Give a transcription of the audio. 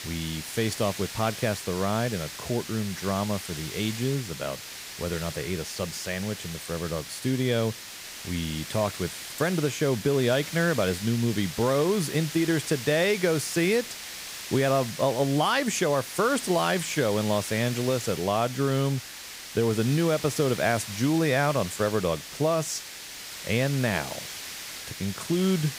We faced off with Podcast The Ride in a courtroom drama for the ages about whether or not they ate a sub sandwich in the Forever Dog Studio. We talked with friend of the show, Billy Eichner, about his new movie, Bros, in theaters today. Go see it. We had a, a live show, our first live show in Los Angeles at Lodge Room there was a new episode of ask julie out on forever dog plus and now to conclude